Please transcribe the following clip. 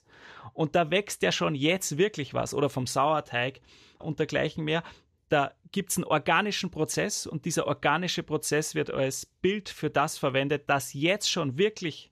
und da wächst ja schon jetzt wirklich was, oder vom Sauerteig und dergleichen mehr. Da gibt es einen organischen Prozess, und dieser organische Prozess wird als Bild für das verwendet, dass jetzt schon wirklich